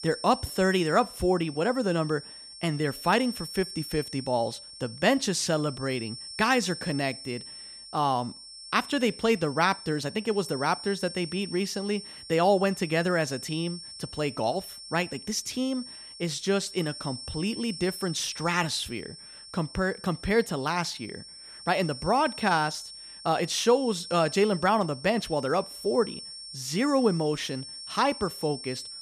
they're up 30 they're up 40 whatever the number and they're fighting for 50-50 balls the bench is celebrating guys are connected um, after they played the raptors i think it was the raptors that they beat recently they all went together as a team to play golf right like this team is just in a completely different stratosphere compared compared to last year. Right in the broadcast, uh, it shows uh, Jalen Brown on the bench while they're up 40, zero emotion, hyper focused,